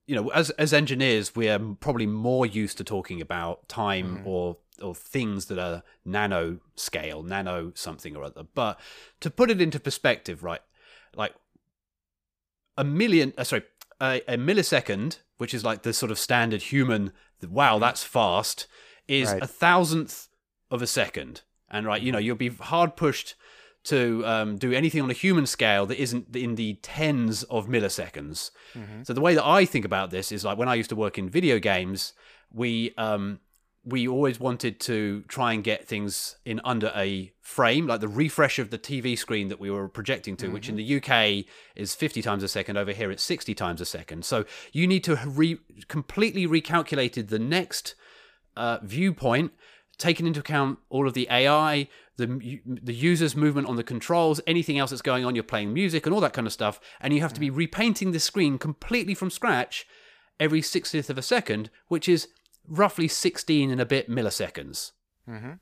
you know, as as engineers, we are probably more used to talking about time mm-hmm. or or things that are nano scale, nano something or other. But to put it into perspective, right, like a million, uh, sorry. A millisecond, which is like the sort of standard human, wow, that's fast, is right. a thousandth of a second. And, right, mm-hmm. you know, you'll be hard pushed to um, do anything on a human scale that isn't in the tens of milliseconds. Mm-hmm. So, the way that I think about this is like when I used to work in video games, we, um, we always wanted to try and get things in under a frame, like the refresh of the TV screen that we were projecting to, mm-hmm. which in the UK is 50 times a second. Over here, it's 60 times a second. So you need to re- completely recalculated the next uh, viewpoint, taking into account all of the AI, the the user's movement on the controls, anything else that's going on. You're playing music and all that kind of stuff, and you have mm-hmm. to be repainting the screen completely from scratch every sixtieth of a second, which is Roughly sixteen and a bit milliseconds, mm-hmm,